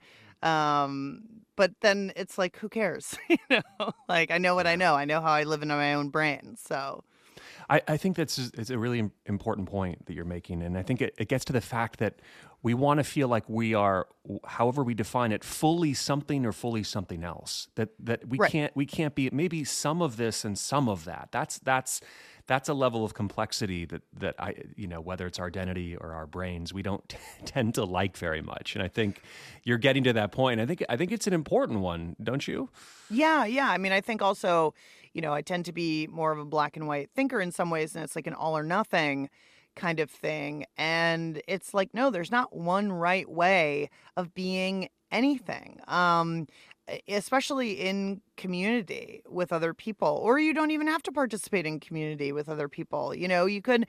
um, but then it's like, who cares? you know, like I know what yeah. I know, I know how I live in my own brain. So, I I think that's it's a really important point that you're making, and I think it, it gets to the fact that we want to feel like we are, however we define it, fully something or fully something else. That that we right. can't we can't be maybe some of this and some of that. That's that's that's a level of complexity that that i you know whether it's our identity or our brains we don't t- tend to like very much and i think you're getting to that point i think i think it's an important one don't you yeah yeah i mean i think also you know i tend to be more of a black and white thinker in some ways and it's like an all or nothing kind of thing and it's like no there's not one right way of being anything um, especially in community, with other people, or you don't even have to participate in community with other people. you know, you can